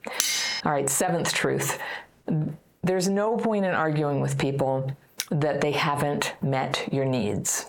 All right, seventh truth. There's no point in arguing with people that they haven't met your needs.